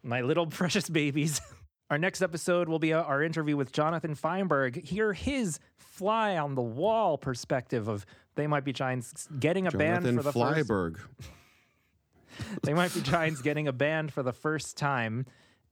my little precious babies Our next episode will be our interview with Jonathan Feinberg. Hear his fly on the wall perspective of they might be giants getting a Jonathan band for the Flyberg. first Jonathan Feinberg. They might be giants getting a band for the first time,